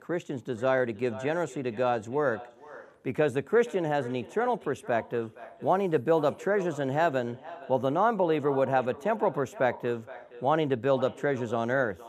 Christian's desire to give generously to God's work because the Christian has an eternal perspective, wanting to build up treasures in heaven, while the non believer would have a temporal perspective, wanting to build up treasures on earth.